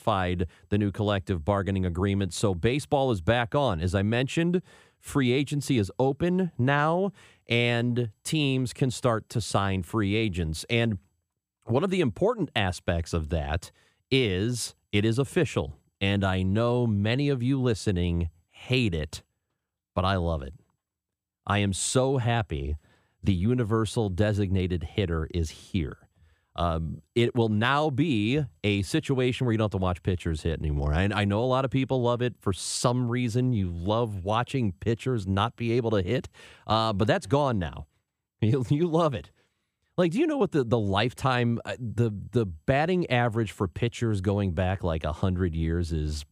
the new collective bargaining agreement. So baseball is back on. As I mentioned, free agency is open now, and teams can start to sign free agents. And one of the important aspects of that is it is official, and I know many of you listening hate it, but I love it. I am so happy the universal designated hitter is here. Um, it will now be a situation where you don't have to watch pitchers hit anymore. And I, I know a lot of people love it for some reason. You love watching pitchers not be able to hit, uh, but that's gone now. You, you love it. Like, do you know what the, the lifetime the the batting average for pitchers going back like hundred years is